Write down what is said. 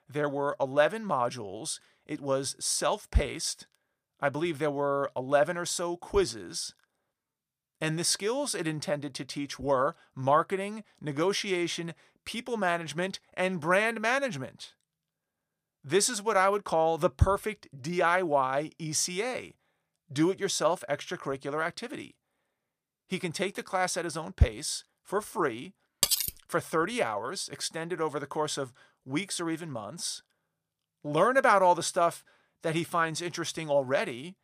There were 11 modules, it was self paced. I believe there were 11 or so quizzes. And the skills it intended to teach were marketing, negotiation, people management, and brand management. This is what I would call the perfect DIY ECA do it yourself extracurricular activity. He can take the class at his own pace for free for 30 hours, extended over the course of weeks or even months, learn about all the stuff. That he finds interesting already,